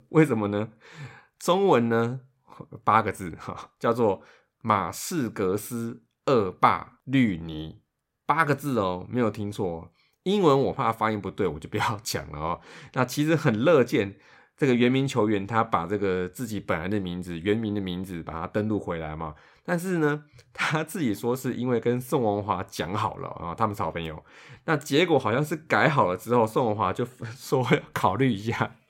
为什么呢？中文呢，八个字哈，叫做马士格斯恶霸绿尼，八个字哦，没有听错。英文我怕发音不对，我就不要讲了哦。那其实很乐见这个原名球员，他把这个自己本来的名字、原名的名字把它登录回来嘛。但是呢，他自己说是因为跟宋文华讲好了啊，他们是好朋友。那结果好像是改好了之后，宋文华就说考虑一下。